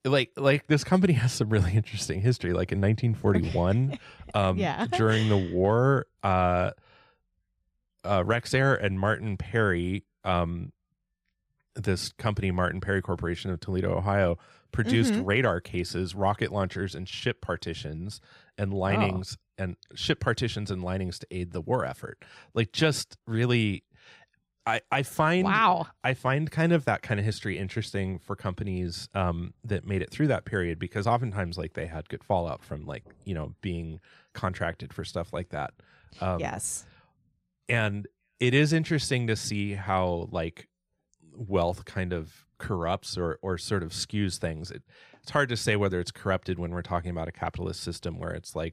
like like this company has some really interesting history. Like in 1941, um yeah. during the war, uh uh Rex Air and Martin Perry um this company, Martin Perry Corporation of Toledo, Ohio, produced mm-hmm. radar cases, rocket launchers, and ship partitions and linings oh. and ship partitions and linings to aid the war effort like just really i i find wow, I find kind of that kind of history interesting for companies um, that made it through that period because oftentimes like they had good fallout from like you know being contracted for stuff like that um, yes and it is interesting to see how like wealth kind of corrupts or or sort of skews things it, it's hard to say whether it's corrupted when we're talking about a capitalist system where it's